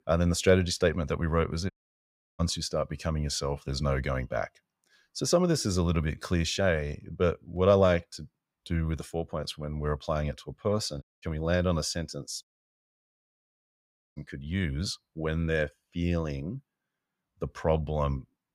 And then the strategy statement that we wrote was this once you start becoming yourself, there's no going back. So, some of this is a little bit cliche, but what I like to do with the four points when we're applying it to a person can we land on a sentence person could use when they're feeling problem